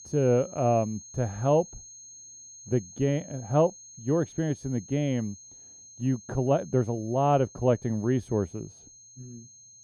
To um to help the ga- help your experience in the game, you collect. There's a lot of collecting resources